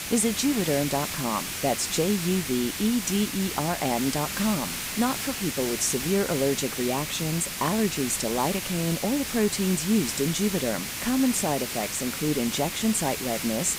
visit juvederm.com. That's j u v e d e r m.com. Not for people with severe allergic reactions, allergies to lidocaine or the proteins used in Juvederm. Common side effects include injection site redness,